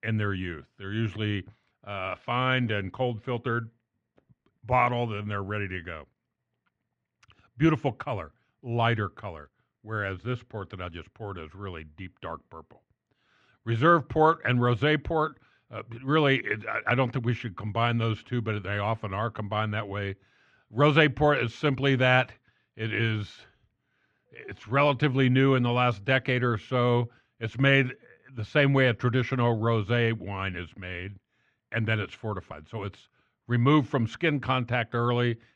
In their youth, they're usually uh, fined and cold filtered, bottled, and they're ready to go. Beautiful color, lighter color, whereas this port that I just poured is really deep, dark purple. Reserve port and rose port, uh, really, it, I, I don't think we should combine those two, but they often are combined that way. Rose port is simply that it is, it's relatively new in the last decade or so. It's made. The same way a traditional rose wine is made, and then it's fortified. So it's removed from skin contact early